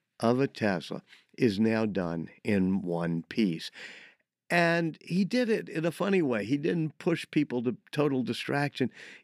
of a tesla is now done in one piece and he did it in a funny way he didn't push people to total distraction